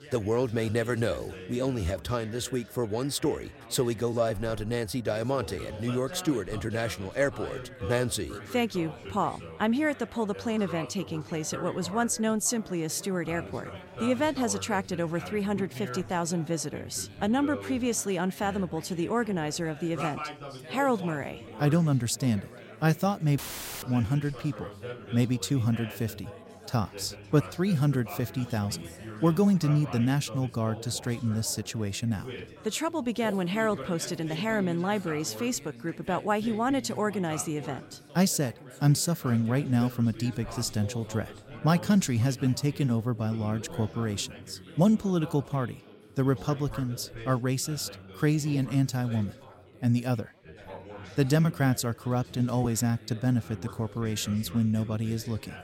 The world may never know. We only have time this week for one story, so we go live now to Nancy Diamante at New York Stewart International Airport. Nancy. Thank you, Paul. I'm here at the Pull the Plane event taking place at what was once known simply as Stewart Airport. The event has attracted over 350,000 visitors, a number previously unfathomable to the organizer of the event, Harold Murray. I don't understand it. I thought maybe get 100 people, maybe 250, tops. But 350,000. We're going to need the National Guard to straighten this situation out. The trouble began when Harold posted in the Harriman Library's Facebook group about why he wanted to organize the event. I said, I'm suffering right now from a deep existential dread. My country has been taken over by large corporations. One political party, the Republicans, are racist, crazy, and anti woman, and the other, the Democrats are corrupt and always act to benefit the corporations when nobody is looking.